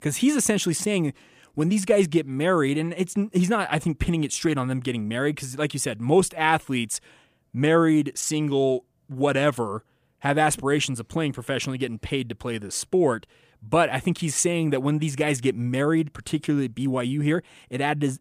he's essentially saying, when these guys get married, and it's he's not, I think, pinning it straight on them getting married. Because like you said, most athletes, married, single, whatever, have aspirations of playing professionally, getting paid to play this sport. But I think he's saying that when these guys get married, particularly at BYU here, it adds,